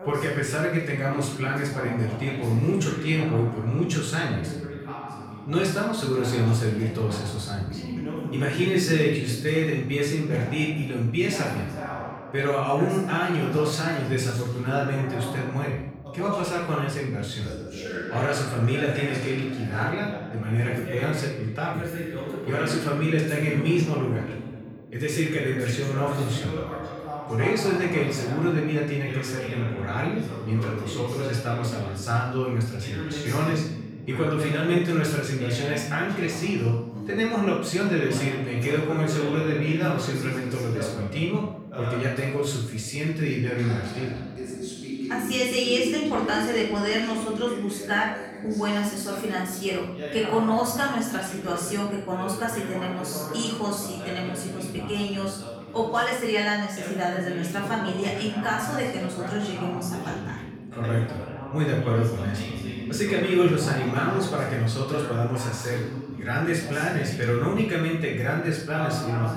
Porque a pesar de que tengamos planes para invertir por mucho tiempo y por muchos años, no estamos seguros si vamos a vivir todos esos años. Imagínese que usted empiece a invertir y lo empieza bien. Pero a un año, dos años, desafortunadamente, usted muere. ¿Qué va a pasar con esa inversión? Ahora su familia tiene que liquidarla de manera que puedan sepultarlo. Y ahora su familia está en el mismo lugar. Es decir, que la inversión no funcionó. Por eso es de que el seguro de vida tiene que ser temporario mientras nosotros estamos avanzando en nuestras inversiones. Y cuando finalmente nuestras inversiones han crecido, tenemos la opción de decir: me quedo con el seguro de vida o simplemente lo descontinuo porque ya tengo suficiente dinero invertido. Así es, y es la importancia de poder nosotros buscar un buen asesor financiero. Que conozca nuestra situación, que conozca si tenemos hijos, si tenemos hijos pequeños, o cuáles serían las necesidades de nuestra familia en caso de que nosotros lleguemos a faltar. Correcto, muy de acuerdo con esto. Así que amigos, los animamos para que nosotros podamos hacer grandes planes, pero no únicamente grandes planes, sino